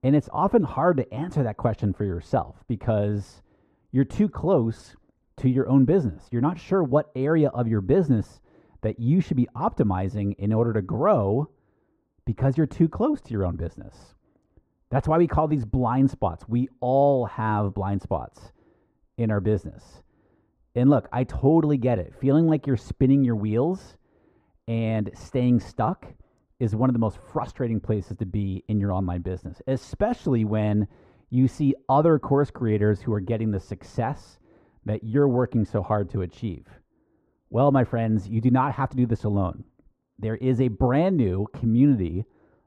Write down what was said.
And it's often hard to answer that question for yourself because you're too close to your own business. You're not sure what area of your business that you should be optimizing in order to grow because you're too close to your own business. That's why we call these blind spots. We all have blind spots in our business. And look, I totally get it. Feeling like you're spinning your wheels. And staying stuck is one of the most frustrating places to be in your online business, especially when you see other course creators who are getting the success that you're working so hard to achieve. Well, my friends, you do not have to do this alone. There is a brand new community